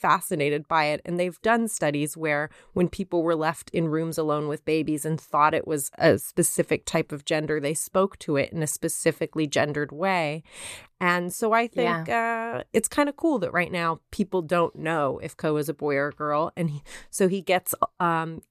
fascinated by it. And they've done studies where when people were left in rooms alone with babies and thought it was a specific type of gender, they spoke to it in a specifically gendered way. And so I think yeah. uh, it's kind of cool that right now people don't know if Co is a boy or a girl, and he, so he gets um,